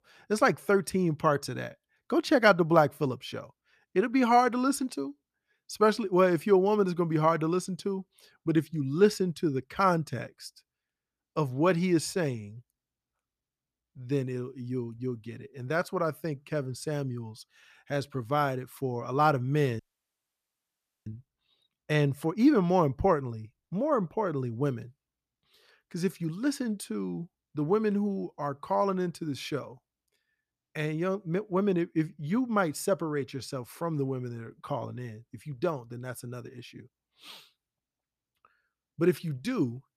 There's like 13 parts of that. Go check out the Black Phillips show. It'll be hard to listen to, especially. Well, if you're a woman, it's gonna be hard to listen to. But if you listen to the context of what he is saying. Then it'll, you'll, you'll get it. And that's what I think Kevin Samuels has provided for a lot of men and for even more importantly, more importantly, women. Because if you listen to the women who are calling into the show and young women, if, if you might separate yourself from the women that are calling in, if you don't, then that's another issue. But if you do,